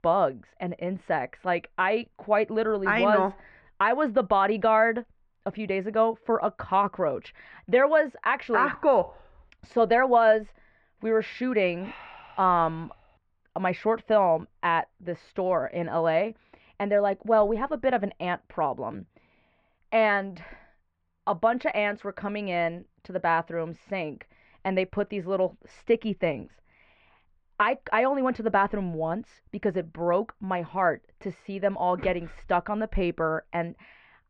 bugs and insects. Like, I quite literally I was. Know. I was the bodyguard a few days ago for a cockroach. There was actually. Arco. So, there was, we were shooting um, my short film at this store in LA, and they're like, well, we have a bit of an ant problem. And a bunch of ants were coming in to the bathroom sink, and they put these little sticky things. I only went to the bathroom once because it broke my heart to see them all getting stuck on the paper. And